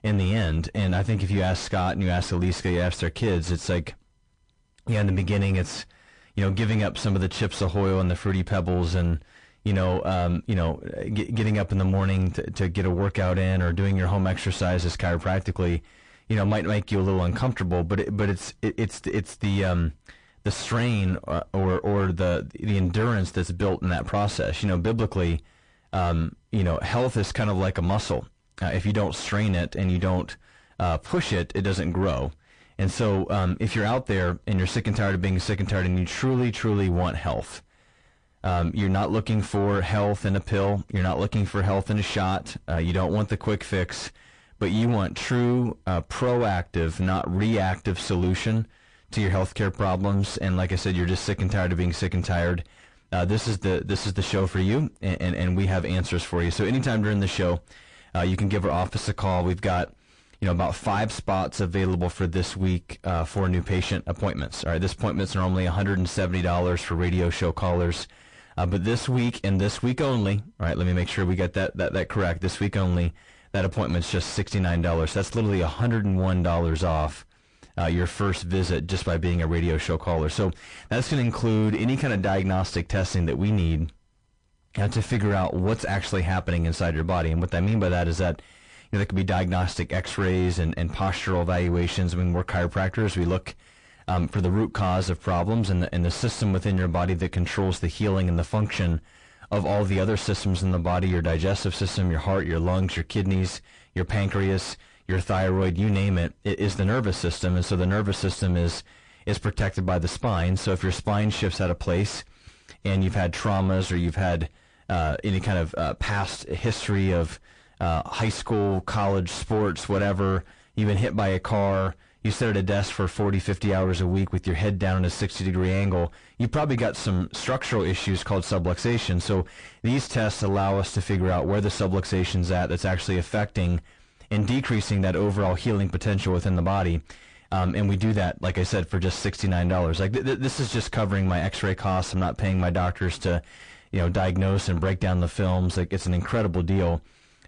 in the end? And I think if you ask Scott and you ask Elisa, you ask their kids, it's like, yeah, in the beginning, it's, you know, giving up some of the chips of oil and the fruity pebbles and, you know, um, you know, get, getting up in the morning to, to get a workout in or doing your home exercises chiropractically, you know, might make you a little uncomfortable, but, it, but it's, it, it's, it's the, um, the strain or, or the, the endurance that's built in that process. You know, biblically, um, you know, health is kind of like a muscle. Uh, if you don't strain it and you don't uh, push it, it doesn't grow. And so um, if you're out there and you're sick and tired of being sick and tired and you truly, truly want health, um, you're not looking for health in a pill, you're not looking for health in a shot, uh, you don't want the quick fix, but you want true, uh, proactive, not reactive solution— to your healthcare problems, and like I said, you're just sick and tired of being sick and tired. Uh, this is the this is the show for you, and, and and we have answers for you. So anytime during the show, uh, you can give our office a call. We've got you know about five spots available for this week uh, for new patient appointments. All right, this appointment is normally one hundred and seventy dollars for radio show callers, uh, but this week and this week only. All right, let me make sure we get that that, that correct. This week only, that appointment's just sixty nine dollars. That's literally hundred and one dollars off. Uh, your first visit, just by being a radio show caller, so that's going to include any kind of diagnostic testing that we need uh, to figure out what's actually happening inside your body. And what I mean by that is that you know that could be diagnostic X-rays and, and postural evaluations. I mean, we're chiropractors. We look um, for the root cause of problems and the and the system within your body that controls the healing and the function of all the other systems in the body: your digestive system, your heart, your lungs, your kidneys, your pancreas your thyroid, you name it, is the nervous system. And so the nervous system is is protected by the spine. So if your spine shifts out of place and you've had traumas or you've had uh, any kind of uh, past history of uh, high school, college, sports, whatever, you've been hit by a car, you sit at a desk for 40, 50 hours a week with your head down in a 60-degree angle, you've probably got some structural issues called subluxation. So these tests allow us to figure out where the subluxation's at that's actually affecting and decreasing that overall healing potential within the body, um, and we do that, like I said, for just sixty nine dollars. Like th- th- this is just covering my X ray costs. I'm not paying my doctors to, you know, diagnose and break down the films. Like it's an incredible deal,